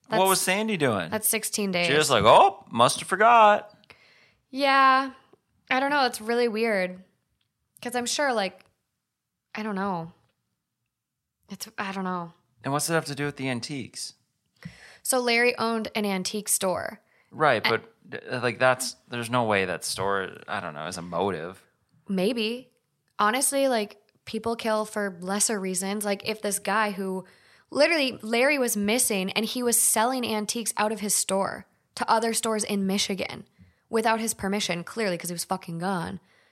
What was Sandy doing? That's sixteen days. She was like, Oh, must have forgot. Yeah. I don't know. It's really weird. Cause I'm sure like I don't know. It's I don't know. And what's it have to do with the antiques? So Larry owned an antique store. Right, and but like that's there's no way that store, I don't know, is a motive. Maybe. Honestly, like people kill for lesser reasons. Like if this guy who literally Larry was missing and he was selling antiques out of his store to other stores in Michigan without his permission clearly because he was fucking gone.